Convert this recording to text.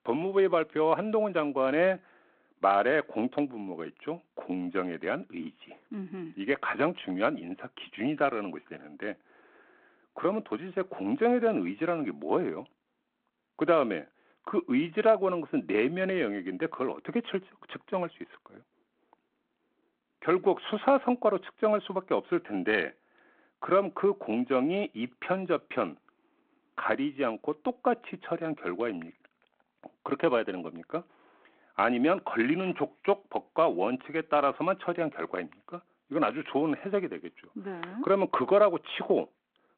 법무부의 발표 한동훈 장관의 말에 공통 분모가 있죠 공정에 대한 의지 음흠. 이게 가장 중요한 인사 기준이다라는 것이 되는데 그러면 도대체 공정에 대한 의지라는 게 뭐예요 그다음에 그 의지라고 하는 것은 내면의 영역인데 그걸 어떻게 측정할 수 있을까요 결국 수사 성과로 측정할 수밖에 없을 텐데 그럼 그 공정이 이편저편 편 가리지 않고 똑같이 처리한 결과입니까? 그렇게 봐야 되는 겁니까? 아니면 걸리는 족족 법과 원칙에 따라서만 처리한 결과입니까? 이건 아주 좋은 해석이 되겠죠. 네. 그러면 그거라고 치고,